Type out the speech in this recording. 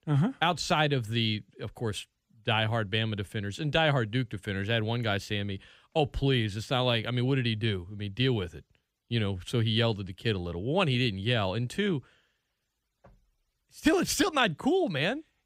Uh-huh. Outside of the, of course, diehard Bama defenders and diehard Duke defenders. I had one guy, me, Oh, please. It's not like, I mean, what did he do? I mean, deal with it. You know, so he yelled at the kid a little. One, he didn't yell. And two, Still, it's still not cool, man.